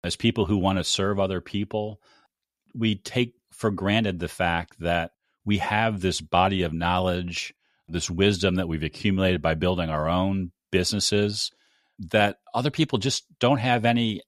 as people who want to serve other people we take for granted the fact that we have this body of knowledge this wisdom that we've accumulated by building our own businesses that other people just don't have any